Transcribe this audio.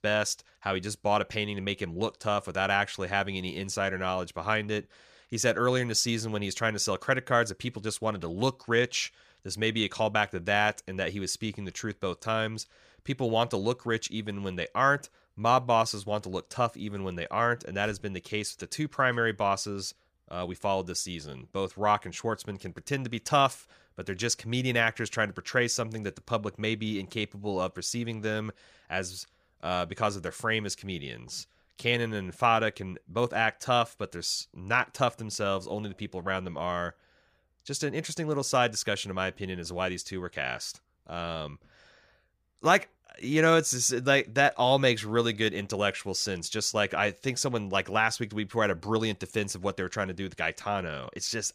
best. How he just bought a painting to make him look tough without actually having any insider knowledge behind it. He said earlier in the season when he was trying to sell credit cards that people just wanted to look rich. This may be a callback to that and that he was speaking the truth both times. People want to look rich even when they aren't. Mob bosses want to look tough even when they aren't. And that has been the case with the two primary bosses uh, we followed this season. Both Rock and Schwartzman can pretend to be tough, but they're just comedian actors trying to portray something that the public may be incapable of perceiving them as uh, because of their frame as comedians. Canon and Fada can both act tough, but they're not tough themselves. Only the people around them are. Just an interesting little side discussion, in my opinion, is why these two were cast. Um, like you know, it's just, like that all makes really good intellectual sense. Just like I think someone like last week we week had a brilliant defense of what they were trying to do with Gaetano. It's just